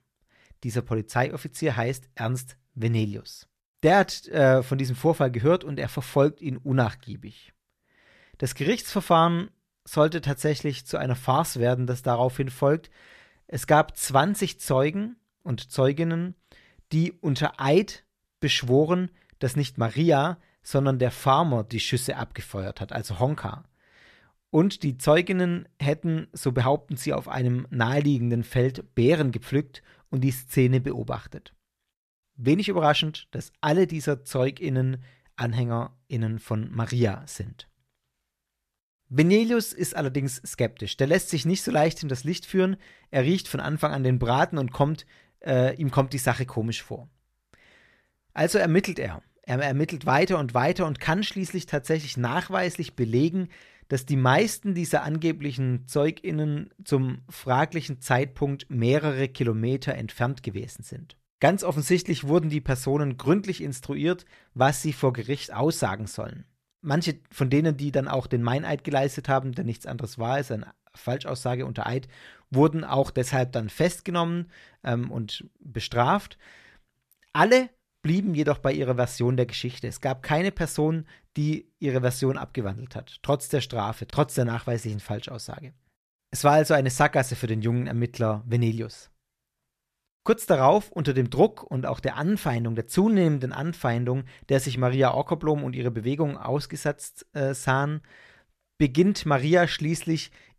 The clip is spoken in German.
Dieser Polizeioffizier heißt Ernst Venelius. Der hat äh, von diesem Vorfall gehört und er verfolgt ihn unnachgiebig. Das Gerichtsverfahren sollte tatsächlich zu einer Farce werden, das daraufhin folgt. Es gab 20 Zeugen und Zeuginnen, die unter Eid beschworen, dass nicht Maria, sondern der Farmer die Schüsse abgefeuert hat, also Honka. Und die Zeuginnen hätten, so behaupten sie, auf einem naheliegenden Feld Bären gepflückt und die Szene beobachtet wenig überraschend, dass alle dieser Zeuginnen Anhängerinnen von Maria sind. Venelius ist allerdings skeptisch. Der lässt sich nicht so leicht in das Licht führen. Er riecht von Anfang an den Braten und kommt, äh, ihm kommt die Sache komisch vor. Also ermittelt er. Er ermittelt weiter und weiter und kann schließlich tatsächlich nachweislich belegen, dass die meisten dieser angeblichen Zeuginnen zum fraglichen Zeitpunkt mehrere Kilometer entfernt gewesen sind ganz offensichtlich wurden die Personen gründlich instruiert, was sie vor Gericht aussagen sollen. Manche von denen, die dann auch den Meineid geleistet haben, der nichts anderes war als eine Falschaussage unter Eid, wurden auch deshalb dann festgenommen ähm, und bestraft. Alle blieben jedoch bei ihrer Version der Geschichte. Es gab keine Person, die ihre Version abgewandelt hat. Trotz der Strafe, trotz der nachweislichen Falschaussage. Es war also eine Sackgasse für den jungen Ermittler Venelius. Kurz darauf unter dem Druck und auch der Anfeindung, der zunehmenden Anfeindung, der sich Maria Ockerblom und ihre Bewegung ausgesetzt äh, sahen, beginnt Maria schließlich